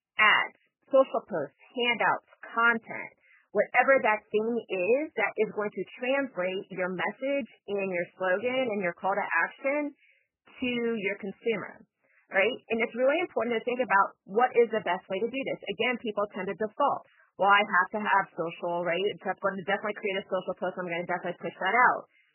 ads, social posts, handouts, content whatever that thing is that is going to translate your message and your slogan and your call to action to your consumer right and it's really important to think about what is the best way to do this again people tend to default well i have to have social right so i'm going to definitely create a social post i'm going to definitely push that out